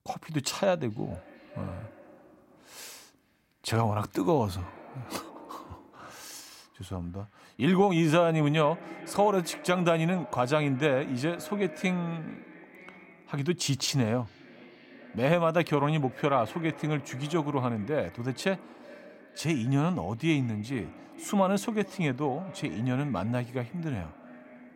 커피도 차야 되고, 어 아, 제가 워낙 뜨거워서. 죄송합니다. 1024님은요, 서울에서 직장 다니는 과장인데, 이제 소개팅 하기도 지치네요. 매해마다 결혼이 목표라 소개팅을 주기적으로 하는데 도대체 제 인연은 어디에 있는지 수많은 소개팅에도 제 인연은 만나기가 힘드네요.